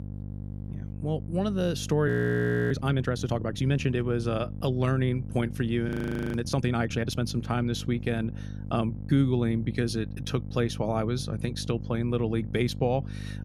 yeah well one of the stories i'm interested to talk about because you mentioned it was a, a learning point for you and it's something i actually had to spend some time this weekend um, googling because it, it took place while i was i think still playing little league baseball